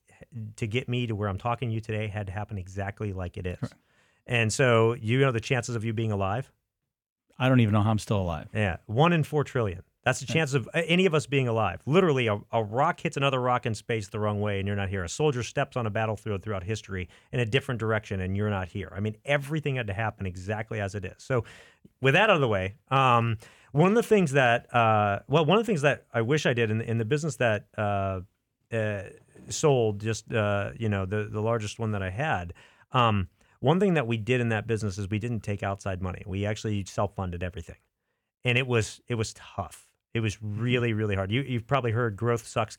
to get me to where I'm talking to you today had to happen exactly like it is. Sure. And so, you know, the chances of you being alive? I don't even know how I'm still alive. Yeah. One in four trillion. That's the okay. chance of any of us being alive. Literally, a, a rock hits another rock in space the wrong way and you're not here. A soldier steps on a battlefield through, throughout history in a different direction and you're not here. I mean, everything had to happen exactly as it is. So, with that out of the way, um, one of the things that uh, well, one of the things that I wish I did in, in the business that uh, uh, sold just uh, you know the, the largest one that I had. Um, one thing that we did in that business is we didn't take outside money. We actually self-funded everything, and it was it was tough. It was really really hard. You have probably heard growth sucks